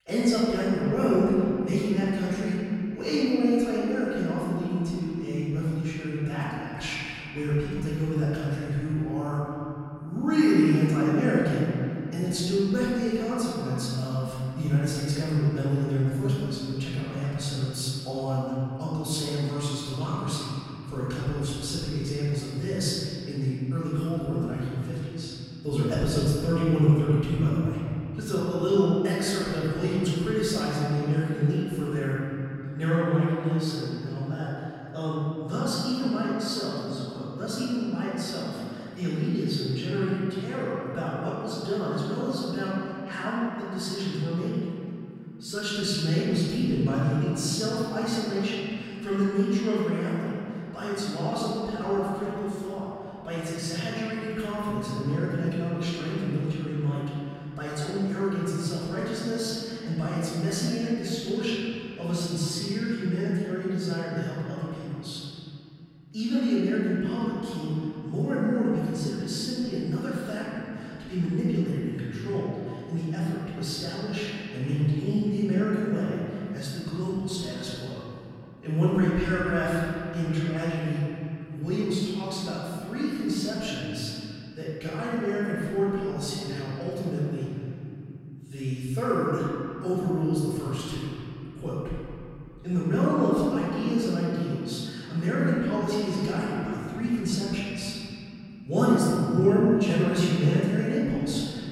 ends up down the road, making that country way more anti American, often leading to a revolutionary backlash where people take over that country who are really anti American, and it's directly a consequence of the United States government meddling in there in the first place. And go check out my episodes on. Uncle Sam versus Democracy for a couple of specific examples of this in the early Cold War in the 1950s. Those are episodes 31 and 32, by the way. Just a, a little excerpt of Williams criticizing the American elite for their narrow mindedness and, and all that. Um, thus, even by itself, this is a quote, thus, even by itself, the elitism generated terror about what was done as well as about how the decisions were made. Such dismay was deepened by the elite's self isolation from the nature of reality, by its loss of the power of critical thought, by its exaggerated confidence in American economic strength and military might, by its own arrogance and self righteousness, and by its messianic distortion of a sincere humanitarian desire to help other peoples. Even the American public came more and more to be considered as simply another factor to be manipulated and controlled in the effort to establish and maintain the American way as the global status quo. In one great paragraph, In Tragedy, Williams talks about three conceptions that guide American foreign policy and how ultimately the third overrules the first two. Quote, in the realm of ideas and ideals, American policy is guided by three conceptions. One is the warm, generous humanitarian impulse